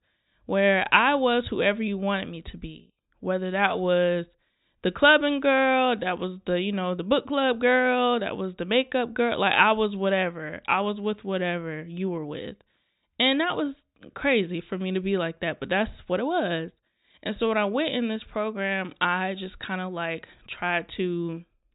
where I was whoever you wanted me to be. Whether that was the clubbing girl, that was the you know the book club girl, that was the makeup girl. Like I was whatever, I was with whatever you were with, and that was crazy for me to be like that. But that's what it was. And so when I went in this program, I just kind of like tried to